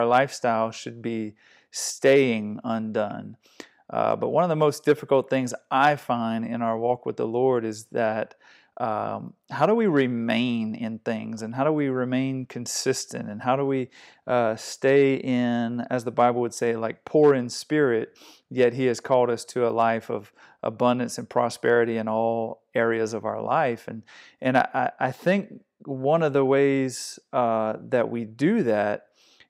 lifestyle should be staying undone. Uh, but one of the most difficult things I find in our walk with the Lord is that um, how do we remain in things and how do we remain consistent and how do we uh, stay in, as the Bible would say, like poor in spirit, yet He has called us to a life of abundance and prosperity in all areas of our life. And, and I, I think one of the ways uh, that we do that.